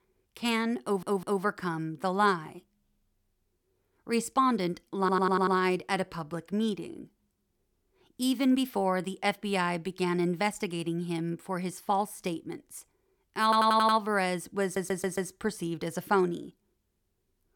can overcome the lie. Respondent lied at a public meeting. Even before the FBI began investigating him for his false statements, Alvarez was perceived as a phony.